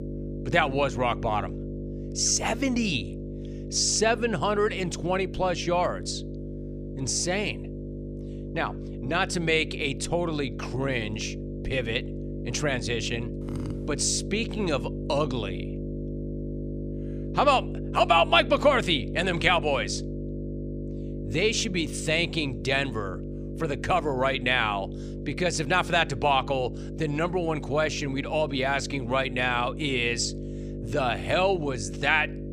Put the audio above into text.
But that was rock bottom 70, 720 plus yards. Insane. Now, not to make a totally cringe pivot in transition but speaking of ugly how about how about Mike McCarthy and them Cowboys they should be thanking Denver for the cover right now because if not for that debacle the number one question we'd all be asking right now is the hell was that